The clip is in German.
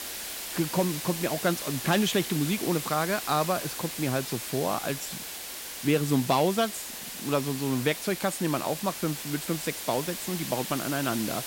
Kommt mir auch ganz, keine schlechte Musik ohne Frage, aber es kommt mir halt so vor, als wäre so ein Bausatz oder so, so ein Werkzeugkasten, den man aufmacht mit fünf, sechs Bausätzen und die baut man aneinander,